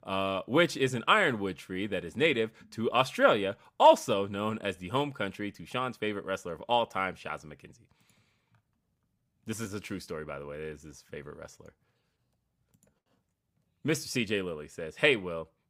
which is an ironwood tree that is native to Australia, also known as the home country to Sean's favorite wrestler of all time, Shazza McKenzie. This is a true story, by the way. This Is his favorite wrestler, Mister CJ Lilly says, "Hey, Will,